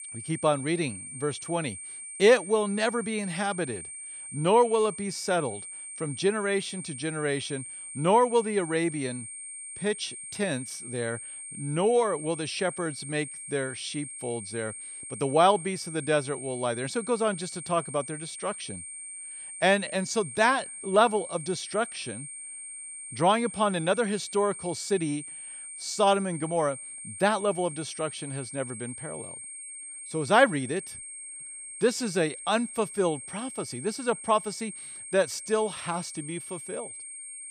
we keep on reading verse 20 it will never be inhabited nor will it be settled from generation to generation nor will the arabian pitch tents there nor will the shepherds make their sheepfolds there but the wild beasts of the desert will lie there so it goes on just to talk about their destruction and, and so that level of destruction drawing upon another historical city sodom and gomorrah that level of destruction has never been paralleled so as i read it this is a unfulfilled prophecy this is a prophecy that still has to be fulfilled